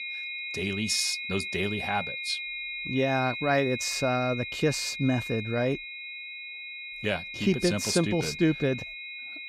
Daily, those daily habits. Yeah, right. It's uh, the kiss method, right? Yeah, keep, keep it, it simple, simple stupid.